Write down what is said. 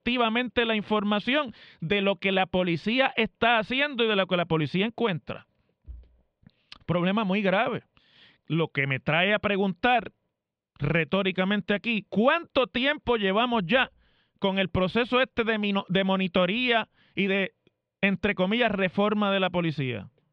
la información de lo que la policía está haciendo y de lo que la policía encuentra? Problema muy grave. Lo que me trae a preguntar retóricamente aquí, ¿cuánto tiempo llevamos ya con el proceso este de monitoría y de, entre comillas, reforma de la policía?